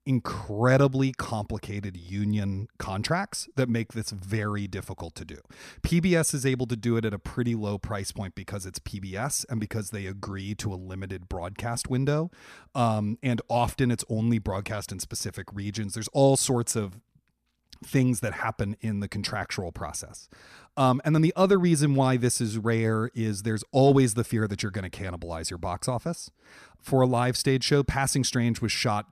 incredibly complicated union contracts that make this very difficult to do. PBS is able to do it at a pretty low price point because it's PBS and because they agree to a limited broadcast window, um, and often it's only broadcast in specific regions. There's all sorts of Things that happen in the contractual process. Um, and then the other reason why this is rare is there's always the fear that you're going to cannibalize your box office for a live stage show. Passing Strange was shot